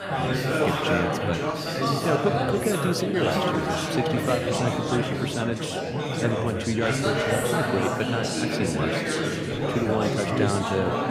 and get a chance. But you know, Cook Cook had a decent year last year. Sixty five percent completion percentage. Seven point two yards per attempt, not great, but not I've seen worse. Two to one touchdown to